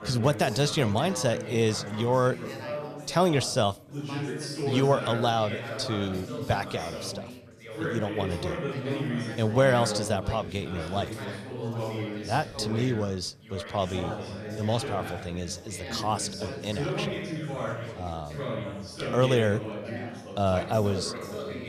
what that does to your mindset is you're telling yourself you're allowed to back out of stuff that you don't want to do. And where else does that propagate in your life? That to me was was probably the most powerful thing is is the cost of inaction. Um, earlier, uh, I was.